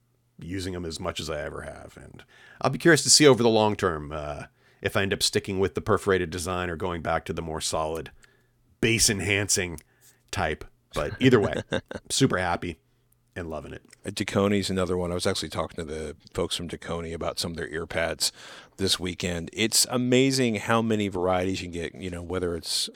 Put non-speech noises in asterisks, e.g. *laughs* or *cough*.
using them as much as i ever have and i'll be curious to see over the long term uh, if i end up sticking with the perforated design or going back to the more solid Base enhancing, type, but either way, *laughs* super happy and loving it. daconi's another one. I was actually talking to the folks from Daconi about some of their ear pads this weekend. It's amazing how many varieties you can get. You know, whether it's